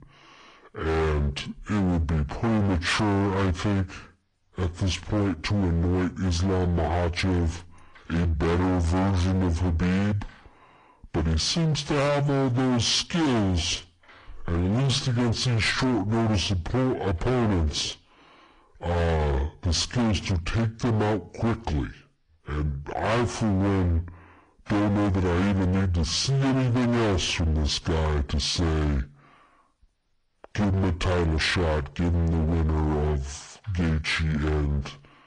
and it would be premature, I think at this point, to anoint Islam Mahachev a better version of Habib. But he seems to have all those skills, and at least against these short-notice op- opponents, uh, the skills to take them out quickly. And I, for one, don't know that I even need to see anything else from this guy to say, give him a title shot, give him the winner of Gaethje and